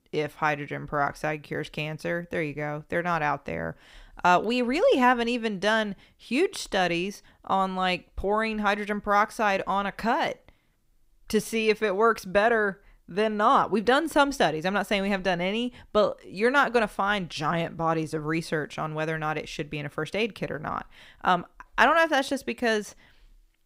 if hydrogen peroxide cures cancer. There you go. They're not out there. Uh, we really haven't even done huge studies on like pouring hydrogen peroxide on a cut to see if it works better than not. We've done some studies. I'm not saying we have done any, but you're not going to find giant bodies of research on whether or not it should be in a first aid kit or not. Um, I don't know if that's just because,